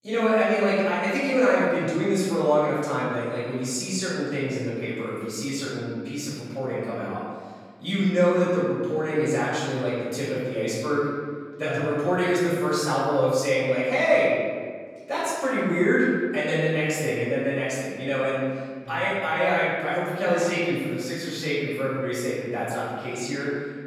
you know what i mean like I, I think you and i have been doing this for a long enough time that like when you see certain things in the paper if you see a certain piece of reporting come out you know that the reporting is actually like the tip of the iceberg that right. the reporting is the first salvo of saying like hey that's pretty weird and then the next thing and then the next thing you know and yeah. I, I, I i hope for kelly's sake and for the sixers sake and for everybody's sake that that's not the case here